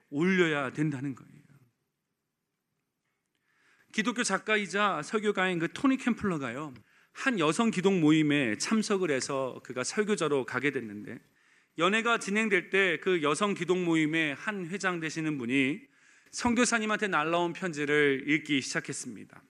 올려야 된다는 거예요. 기독교 작가이자 설교가인 그 토니 캠플러가요 한 여성 기독 모임에 참석을 해서 그가 설교자로 가게 됐는데 연회가 진행될 때그 여성 기독 모임의 한 회장 되시는 분이 성교사님한테 날라온 편지를 읽기 시작했습니다.